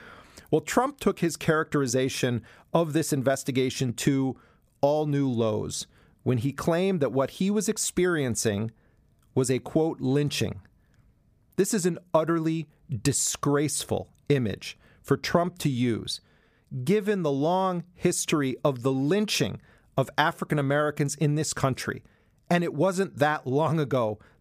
Well, Trump took his characterization of this investigation to all new lows when he claimed that what he was experiencing was a, quote, lynching. This is an utterly disgraceful image for Trump to use. Given the long history of the lynching of African Americans in this country. And it wasn't that long ago